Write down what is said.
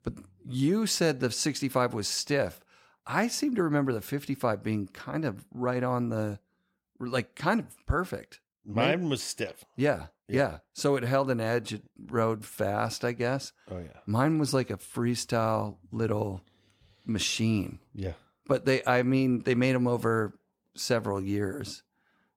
But you said the sixty five was stiff. I seem to remember the fifty five being kind of right on the. Like, kind of perfect. Made, Mine was stiff. Yeah, yeah. Yeah. So it held an edge. It rode fast, I guess. Oh, yeah. Mine was like a freestyle little machine. Yeah. But they, I mean, they made them over several years.